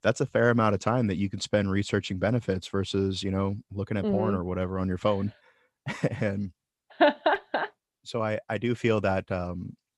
that's a fair amount of time that you can spend researching benefits versus, you know, looking at mm-hmm. porn or whatever on your phone. and so I, I do feel that, um,